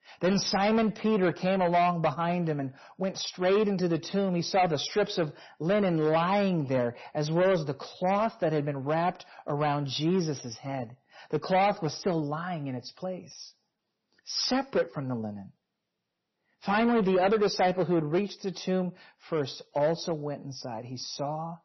Then Simon Peter came along behind him and went straight into the tomb. He saw the strips of linen lying there, as well as the cloth that had been wrapped around Jesus' head. The cloth was still lying in its place, separate from the linen. Finally, the other disciple who had reached the tomb first also went inside. He saw,